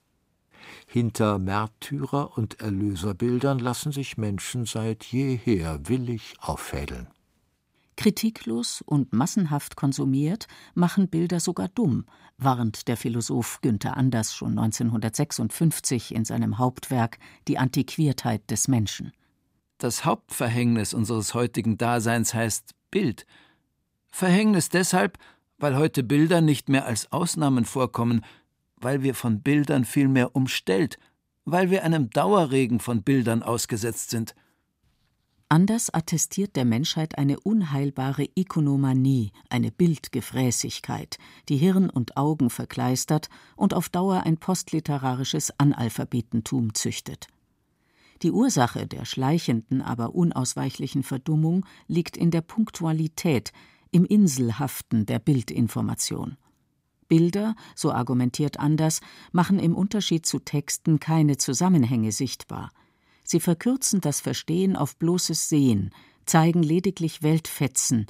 Hinter Märtyrer und Erlöserbildern lassen sich Menschen seit jeher willig auffädeln. Kritiklos und massenhaft konsumiert, machen Bilder sogar dumm, warnt der Philosoph Günther Anders schon 1956 in seinem Hauptwerk Die Antiquiertheit des Menschen. Das Hauptverhängnis unseres heutigen Daseins heißt Bild. Verhängnis deshalb, weil heute Bilder nicht mehr als Ausnahmen vorkommen, weil wir von Bildern vielmehr umstellt, weil wir einem Dauerregen von Bildern ausgesetzt sind. Anders attestiert der Menschheit eine unheilbare Ikonomanie, eine Bildgefräßigkeit, die Hirn und Augen verkleistert und auf Dauer ein postliterarisches Analphabetentum züchtet. Die Ursache der schleichenden, aber unausweichlichen Verdummung liegt in der Punktualität, im Inselhaften der Bildinformation. Bilder, so argumentiert Anders, machen im Unterschied zu Texten keine Zusammenhänge sichtbar. Sie verkürzen das Verstehen auf bloßes Sehen, zeigen lediglich Weltfetzen,